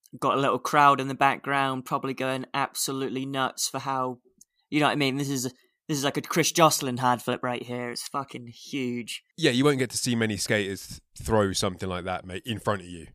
Got a little crowd in the background, probably going absolutely nuts for how you know what I mean this is. This is like a Chris Jocelyn hard flip right here. It's fucking huge. Yeah, you won't get to see many skaters throw something like that, mate, in front of you.